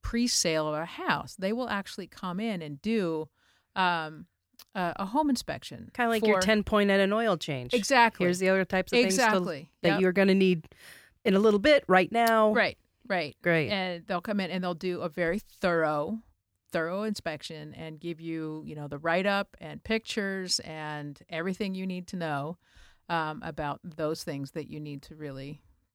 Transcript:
pre-sale of a house. They will actually come in and do um uh, a home inspection, kind of like for... your ten-point at an oil change. Exactly. Here's the other types of exactly. things to, yep. that you're going to need in a little bit. Right now, right, right, great. And they'll come in and they'll do a very thorough, thorough inspection and give you, you know, the write-up and pictures and everything you need to know um, about those things that you need to really,